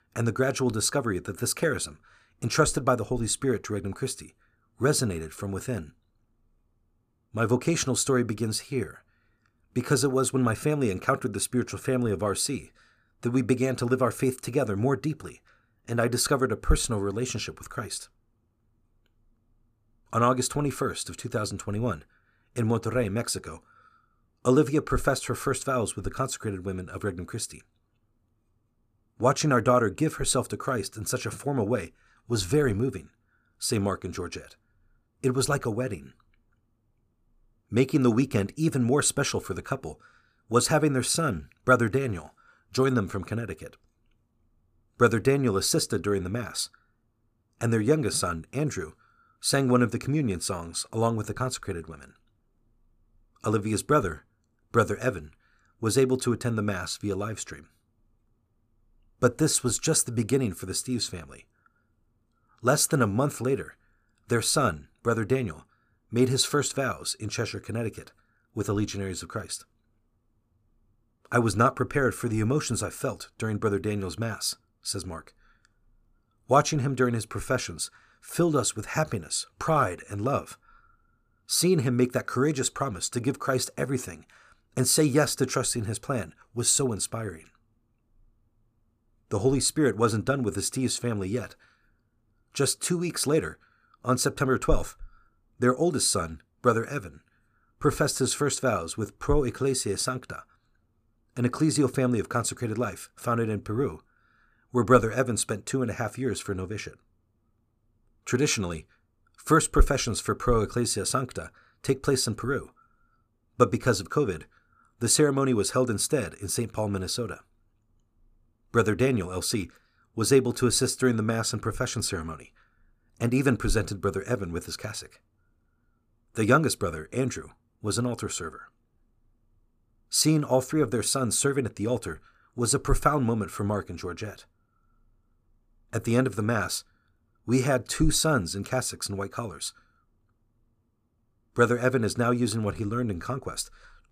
and the gradual discovery that this charism, entrusted by the Holy Spirit to Regnum Christi, resonated from within. My vocational story begins here because it was when my family encountered the spiritual family of RC that we began to live our faith together more deeply and I discovered a personal relationship with Christ. On August 21st of 2021 in Monterrey, Mexico, Olivia professed her first vows with the consecrated women of Regnum Christi. Watching our daughter give herself to Christ in such a formal way was very moving, say Mark and Georgette. It was like a wedding. Making the weekend even more special for the couple was having their son, Brother Daniel, join them from Connecticut. Brother Daniel assisted during the Mass, and their youngest son, Andrew, sang one of the communion songs along with the consecrated women. Olivia's brother, Brother Evan was able to attend the Mass via live stream. But this was just the beginning for the Steves family. Less than a month later, their son, Brother Daniel, made his first vows in Cheshire, Connecticut with the Legionaries of Christ. I was not prepared for the emotions I felt during Brother Daniel's Mass, says Mark. Watching him during his professions filled us with happiness, pride, and love. Seeing him make that courageous promise to give Christ everything, and say yes to trusting his plan was so inspiring. The Holy Spirit wasn't done with the Steves family yet. Just two weeks later, on September 12th, their oldest son, Brother Evan, professed his first vows with Pro Ecclesia Sancta, an ecclesial family of consecrated life founded in Peru, where Brother Evan spent two and a half years for novitiate. Traditionally, first professions for Pro Ecclesia Sancta take place in Peru, but because of COVID. The ceremony was held instead in St. Paul, Minnesota. Brother Daniel, LC, was able to assist during the Mass and Profession ceremony and even presented Brother Evan with his cassock. The youngest brother, Andrew, was an altar server. Seeing all three of their sons serving at the altar was a profound moment for Mark and Georgette. At the end of the Mass, we had two sons in cassocks and white collars. Brother Evan is now using what he learned in Conquest.